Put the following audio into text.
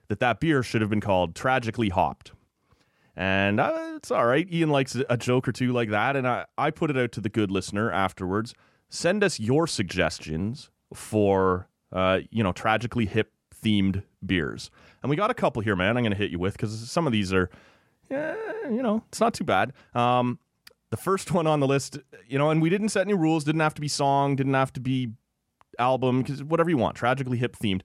that that beer should have been called Tragically Hopped, and uh, it's all right. Ian likes a joke or two like that, and I, I put it out to the good listener afterwards. Send us your suggestions for uh you know Tragically Hip themed beers, and we got a couple here, man. I'm gonna hit you with because some of these are, eh, you know, it's not too bad. Um, the first one on the list, you know, and we didn't set any rules. Didn't have to be song. Didn't have to be. Album, because whatever you want, tragically hip themed.